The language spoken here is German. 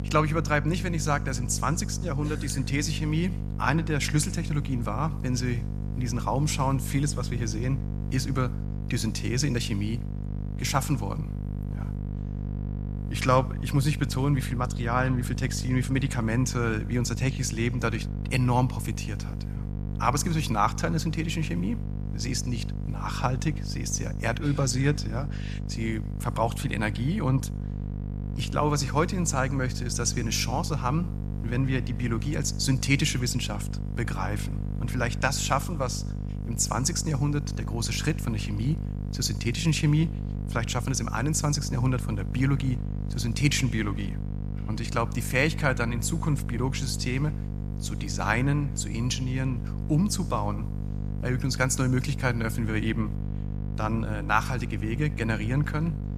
Ich glaube, ich übertreibe nicht, wenn ich sage, dass im 20. Jahrhundert die Synthesechemie eine der Schlüsseltechnologien war. Wenn Sie in diesen Raum schauen, vieles, was wir hier sehen, ist über die Synthese in der Chemie geschaffen worden. Ja. Ich glaube, ich muss nicht betonen, wie viel Materialien, wie viel Textilien, wie viel Medikamente, wie unser tägliches Leben dadurch enorm profitiert hat. Aber es gibt natürlich Nachteile in der synthetischen Chemie. Sie ist nicht nachhaltig. Sie ist sehr erdölbasiert. Ja? Sie verbraucht viel Energie. Und ich glaube, was ich heute Ihnen zeigen möchte, ist, dass wir eine Chance haben, wenn wir die Biologie als synthetische Wissenschaft begreifen und vielleicht das schaffen, was im 20. Jahrhundert der große Schritt von der Chemie zur synthetischen Chemie vielleicht schaffen es im 21. Jahrhundert von der Biologie zur synthetischen biologie und ich glaube die fähigkeit dann in zukunft biologische systeme zu designen zu ingenieren umzubauen eröffnet uns ganz neue möglichkeiten öffnen wir eben dann nachhaltige wege generieren können